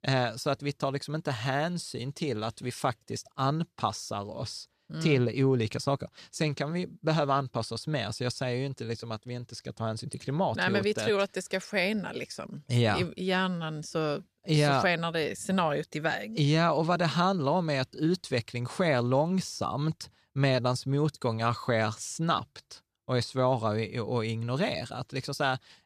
Så att vi tar liksom inte hänsyn till att vi faktiskt anpassar oss till mm. olika saker. Sen kan vi behöva anpassa oss mer, så jag säger ju inte liksom att vi inte ska ta hänsyn till klimathotet. Nej, men vi tror att det ska skena. Liksom. Ja. I hjärnan så, ja. så skenar det scenariot iväg. Ja, och vad det handlar om är att utveckling sker långsamt medan motgångar sker snabbt och är svåra att ignorera. Att liksom så här,